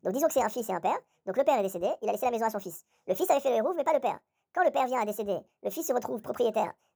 donc disons que c'est un fils et un père. donc le père est décédé, il a laissé la maison à son fils. le fils avait fait le hérouve, mais pas le père. quand le père vient à décéder, le fils se retrouve propriétaire